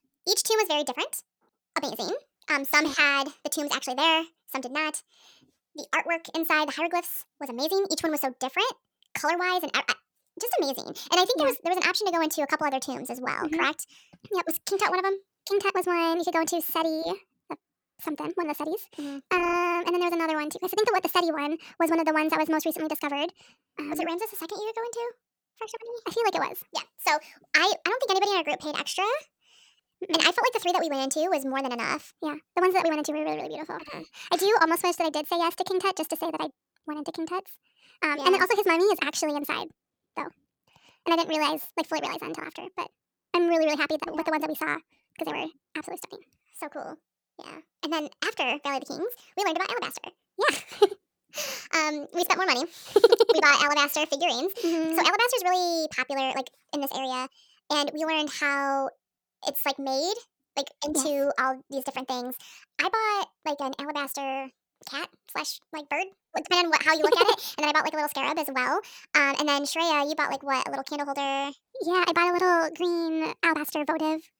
Each tomb was very different. Amazing. Um, some had the tombs actually there; some did not. The artwork inside, the hieroglyphs was amazing each one was so different color wise and uh, just amazing and i think yeah. there was there was an option to go into a couple other tombs as well mm-hmm. correct yep was king tut one of them king tut was one you could go into seti something one of the setis mm-hmm. um and then there was another one too because i think the what the seti one was one of the ones that was most recently discovered um, was it ramses the second you could go into for extra money I feel like it was yeah so I I don't think anybody in our group paid extra mm-hmm. and I felt like the three that we went into was more than enough yeah the ones that we went into were really really beautiful uh-huh. I do almost wish that I did say yes to King Tut just to say that I went into King Tut's um, yeah. and then also his mummy is actually inside though and I didn't realize like fully realize that until after but I'm really really happy that yeah. with the ones that we saw because they were absolutely stunning. So cool. Yeah. And then after Valley of the Kings, we learned about alabaster. Yeah. um we spent more money. we bought alabaster figurines. Mm-hmm. So alabaster is really popular like in this area and we learned how it's like made like into yes. all these different things. I bought like an alabaster cat slash like bird depending on what how you look at it and then I bought like a little scarab as well um and then Shreya you bought like what a little candle holder yeah I bought a little green alabaster votive